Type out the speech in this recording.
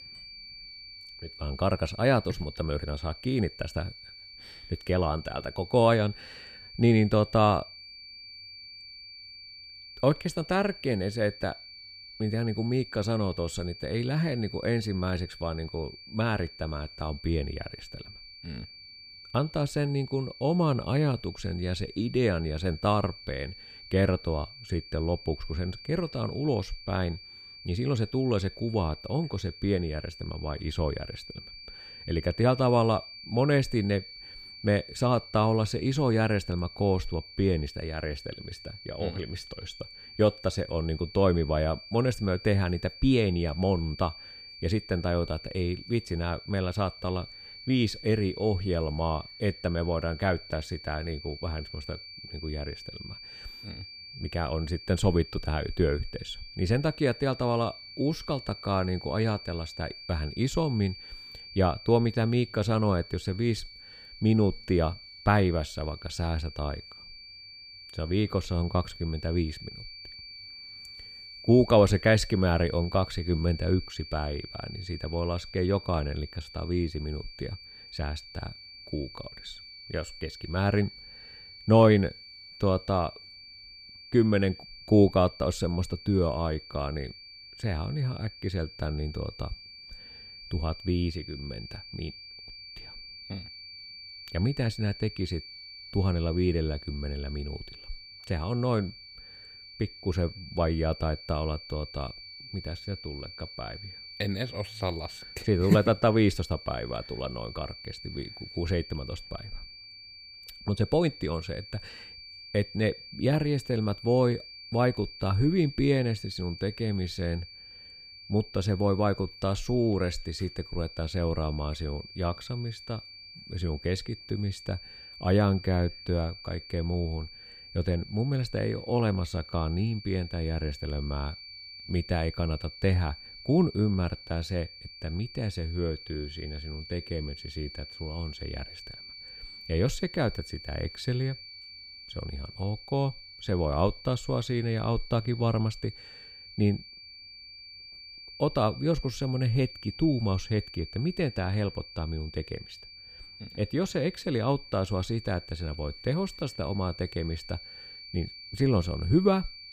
nyt vähän karkas ajatus, mutta me yritän saa kiinni tästä nyt kelaan täältä koko ajan, niin, niin tota, oikeastaan tärkein on se, että mitä niin kuin Miikka sanoi tuossa, niin ei lähde niin ensimmäiseksi vaan niin kuin määrittämään, että on pieni järjestelmä. Hmm. Antaa sen niin kuin oman ajatuksen ja se idean ja sen tarpeen kertoa sitten lopuksi, kun sen kerrotaan ulospäin, niin silloin se tulee se kuva, että onko se pieni järjestelmä vai iso järjestelmä. Eli ihan tavalla monesti ne, me saattaa olla se iso järjestelmä koostua pienistä järjestelmistä ja ohjelmistoista, mm. jotta se on niin kuin, toimiva. Ja monesti me tehdään niitä pieniä monta, ja sitten tajutaan, että ei vitsi, nää, meillä saattaa olla viisi eri ohjelmaa, että me voidaan käyttää sitä niin kuin, vähän semmoista niin järjestelmää. Mm mikä on sitten sovittu tähän työyhteisöön. Niin sen takia tietyllä tavalla uskaltakaa niin kuin ajatella sitä vähän isommin. Ja tuo, mitä Miikka sanoi, että jos se 5 minuuttia päivässä vaikka säästät aikaa, se on viikossa on 25 minuuttia. Kuukausi keskimäärin on 21 päivää, niin siitä voi laskea jokainen, eli 105 minuuttia säästää kuukaudessa. Jos keskimäärin noin, tuota kymmenen kuukautta olisi semmoista työaikaa, niin sehän on ihan äkkiseltään niin tuota 1050 minuuttia. Hmm. Ja mitä sinä tekisit 1050 minuutilla? Sehän on noin pikkusen vajaa taittaa olla tuota, mitä sinä tullekaan päiviä. En edes ole salas. Siitä tulee tätä 15 päivää tulla noin karkeasti, 17 päivää. Mutta se pointti on se, että että ne järjestelmät voi vaikuttaa hyvin pienesti sinun tekemiseen, mutta se voi vaikuttaa suuresti sitten, kun ruvetaan seuraamaan sinun jaksamista, sinun keskittymistä, ajankäyttöä, kaikkeen muuhun. Joten mun mielestä ei ole olemassakaan niin pientä järjestelmää, mitä ei kannata tehdä, kun ymmärtää se, että mitä se hyötyy siinä sinun tekemisessä siitä, että sulla on se järjestelmä. Ja jos sä käytät sitä Exceliä, se on ihan ok, se voi auttaa sua siinä ja auttaakin varmasti, niin ota joskus semmoinen hetki, tuumaushetki, että miten tämä helpottaa minun tekemistä. Et jos se Exceli auttaa sua sitä, että sinä voit tehostaa sitä omaa tekemistä, niin silloin se on hyvä,